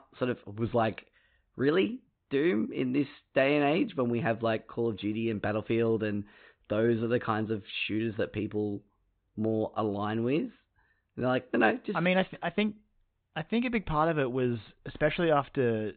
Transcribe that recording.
sort of was like really. Doom in this day and age, when we have like Call of Duty and Battlefield, and those are the kinds of shooters that people more align with. Like, no, no, just I mean, st- I, th- I think I think a big part of it was, especially after